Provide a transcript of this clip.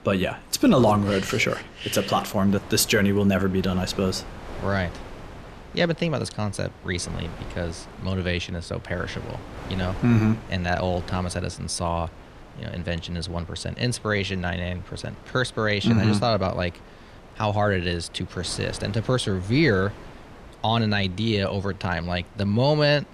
But yeah, it's been a long road for sure. It's a platform that this journey will never be done, I suppose. Right. Yeah, I've been thinking about this concept recently because motivation is so perishable, you know. Mm-hmm. And that old Thomas Edison saw, you know, invention is 1% inspiration, 99% perspiration. Mm-hmm. I just thought about like how hard it is to persist and to persevere on an idea over time. Like the moment